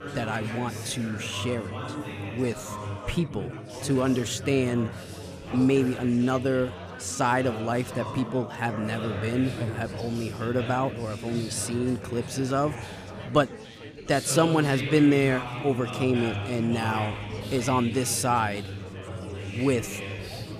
that I want to share it with people to understand maybe another side of life that people have never been or have only heard about or have only seen clips of, but that someone has been there, overcame it and now is on this side with